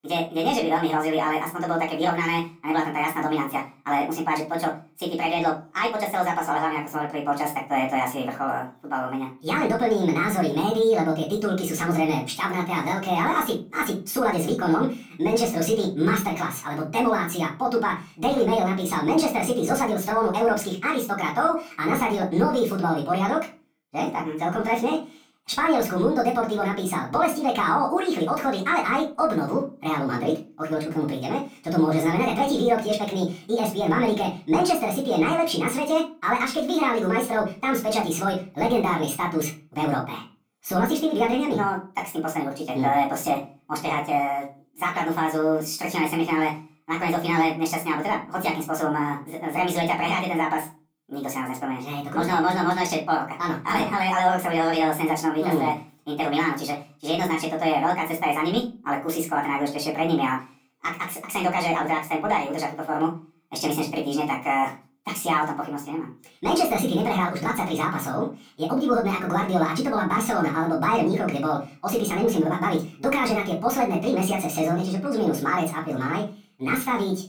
Kde, kde, nie, že by veľmi hrozili, ale aspoň to bolo také vyrovnané a nebola tam tá jasná dominancia. Ale musím povedať, že to, čo City predviedlo aj počas celého zápasu, ale hlavne ako som hovoril prvý polčas, tak to je, to je asi vrchol futbalového menia. Ja len doplním názory médií, lebo tie titulky sú samozrejme šťavnaté a veľké, ale asi asi v súlade s výkonom Manchester City masterclass alebo demolácia potupa Daily Mail napísal Manchester City zosadil strónu európskych aristokratov a nasadil nový futbalový poriadok že tak celkom trefne Španielsku Mundo Deportivo napísal bolestivé KO urýchli odchody ale aj obnovu Realu Madrid O chvíľočku k tomu prídeme, čo to môže znamenať. A tretí výrok, tiež pekný, ESPN v Amerike. Manchester City je najlepší na svete, ale až keď vyhrá Ligu majstrov, tam spečatí svoj legendárny status v Európe. Súhlasíš s tými vyjadreniami? No, tak s tým posledným určite. Hm. To je proste, môžete hrať e, základnú fázu, štvrčinále, semifinále, nakoniec vo finále nešťastne, alebo teda hociakým spôsobom zremizujete a prehráte ten zápas, nikto si na vás nespomene. Možno, možno, možno ešte pol roka. Áno. Ale, áno. Ale, ale, ale o rok sa bude hovoriť o senzačnom víťazstve mm. Interu Miláno. Čiže, čiže jednoznačne toto je veľká cesta, je za nimi, ale kusisko a ten najdôležitejšie je pred nimi. A ak, ak, ak sa im dokáže, alebo teda ak sa im podarí udržať túto formu, ešte myslím, že tri týždne, tak, tak si ja o tom pochybnosti nemám. Manchester City neprehral už 23 zápasov. Je obdivuhodné ako Guardiola. A či to bola Barcelona alebo Bayern Mníchov, kde bol, o City sa nemusím baviť, dokáže na tie posledné tri mesiace v sezóne, čiže plus minus márec, apríl, máj, nastaviť